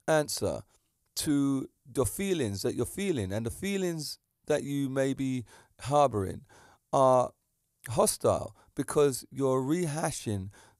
answer to the feelings that you're feeling and the feelings that you may be harboring are hostile because you're rehashing